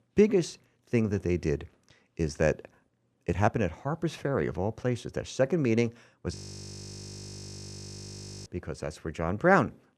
biggest thing that they did is that it happened at Harper's Ferry, of all places. Their second meeting was Because that's where John Brown